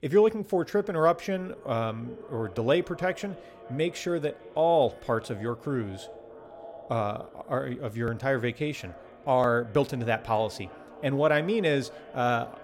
if you're looking for trip interruption um, or delay protection, make sure that all parts of your cruise uh, are, of your entire vacation are built into that policy. And what I mean is, uh,